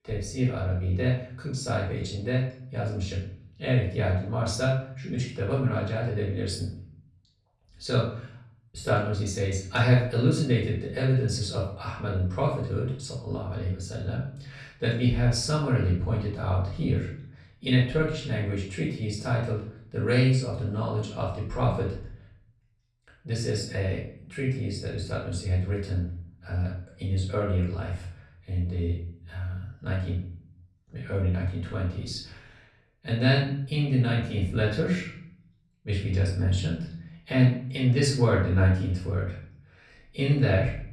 tefsir arabide 40 sayfa içinde yazmışım. Eğer ihtiyacın varsa şu üç kitaba müracaat edebilirsin. So, Ustad says, I have elucidated the evidences of Ahmadan prophethood sallallahu that we have summarily pointed out here in a Turkish language treatise titled The Rays of the Knowledge of the Prophet. This is a treatise that Ustad Nursi had written uh, in his earlier life in the uh, 19, early 1920s. And then in the 19th letter, which we just mentioned, and in this word, the 19th word, in there,